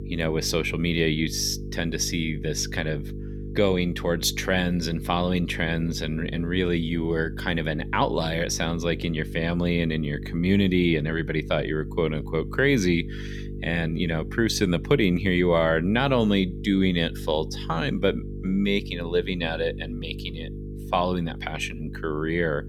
you know with social media you s- tend to see this kind of going towards trends and following trends and and really you were kind of an outlier it sounds like in your family and in your community and everybody thought you were quote unquote crazy and you know proof's in the pudding here you are not only doing it full time but making a living at it and making it following that passion and career